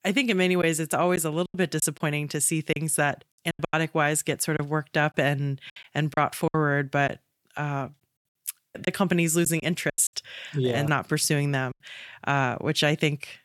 I think, in many ways, it's always a little bit disappointing to see things that antibiotic-wise get sort of worked up and and brought forward, but uh, the company's losing interest and yeah. in not pursuing them. Uh, which I think,